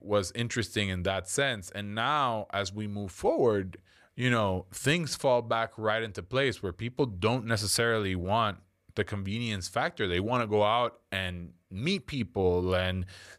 was interesting in that sense. And now, as we move forward, you know, things fall back right into place where people don't necessarily want the convenience factor, they want to go out and Meet people and